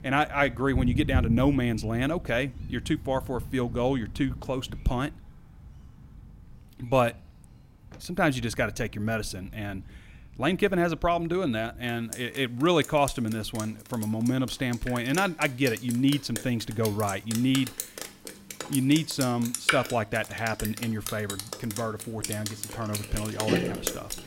And I, I agree when you get down to no man's land. Okay, you're too far for a field goal. You're too close to punt, but sometimes you just got to take your medicine and lane kiffin has a problem doing that and it, it really cost him in this one from a momentum standpoint and I, I get it you need some things to go right you need you need some stuff like that to happen in your favor convert a fourth down get some turnovers penalty all that kind of stuff